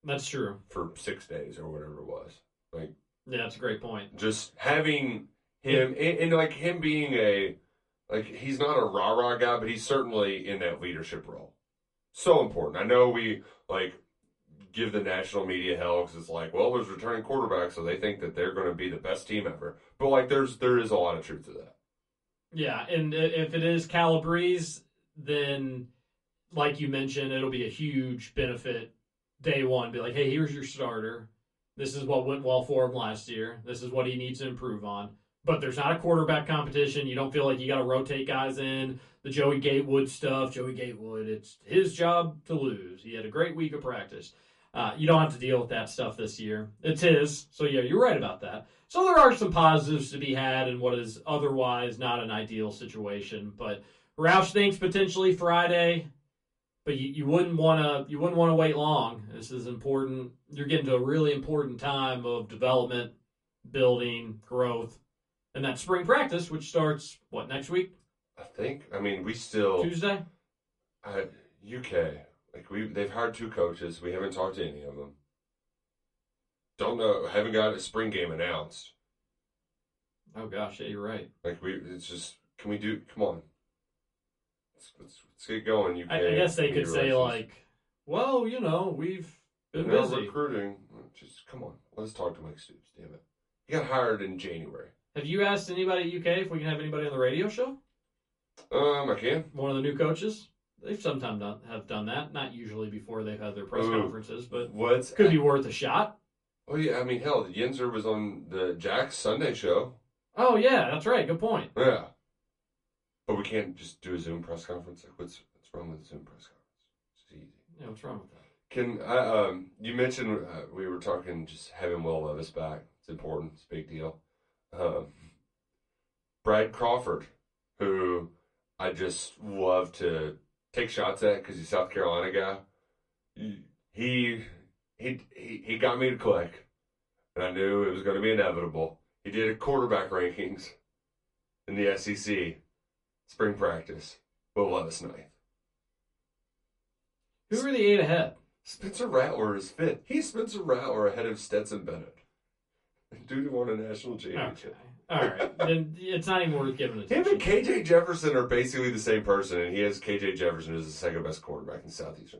That's true for six days or whatever it was like. Yeah, that's a great point. Just having him yeah. and, and like him being a like he's not a rah rah guy, but he's certainly in that leadership role so important i know we like give the national media hell because it's like well there's returning quarterbacks so they think that they're going to be the best team ever but like there's there is a lot of truth to that yeah and if it is is calibres then like you mentioned it'll be a huge benefit day one be like hey here's your starter this is what went well for him last year this is what he needs to improve on but there's not a quarterback competition. You don't feel like you got to rotate guys in the Joey Gatewood stuff. Joey Gatewood, it's his job to lose. He had a great week of practice. Uh, you don't have to deal with that stuff this year. It is his, so. Yeah, you're right about that. So there are some positives to be had in what is otherwise not an ideal situation. But Roush thinks potentially Friday. But wouldn't want you wouldn't want to wait long. This is important. You're getting to a really important time of development, building growth. And that spring practice, which starts what next week? I think. I mean, we still Tuesday. Uh, UK, like we—they've hired two coaches. We haven't talked to any of them. Don't know. Haven't got a spring game announced. Oh gosh, yeah, you're right. Like we, it's just, can we do? Come on, let's let's, let's get going. UK. I, I guess they could say license. like, well, you know, we've been They're busy recruiting. Just come on, let us talk to Mike Stoops. Damn it, he got hired in January. Have you asked anybody at UK if we can have anybody on the radio show? Um, I can. One of the new coaches—they've sometimes done have done that. Not usually before they've had their press Ooh, conferences, but could at? be worth a shot. Oh yeah, I mean hell, Yenzer was on the Jack's Sunday show. Oh yeah, that's right. Good point. Yeah, but we can't just do a Zoom press conference. Like, what's what's wrong with a Zoom press conference? It's easy. Yeah, what's wrong with that? Can I? Um, you mentioned uh, we were talking just having Will Levis back. It's important. It's a big deal. Um, Brad Crawford, who I just love to take shots at because he's a South Carolina guy. He, he he he got me to click and I knew it was going to be inevitable. He did a quarterback rankings in the SEC spring practice. Will Levis ninth. Who are the eight ahead? Spencer Rattler is fifth. He's Spencer Rattler ahead of Stetson Bennett. Dude, who won a national championship? Okay. All right, then it's not even worth giving attention. Him yeah, and KJ either. Jefferson are basically the same person, and he has KJ Jefferson as the second best quarterback in the Southeastern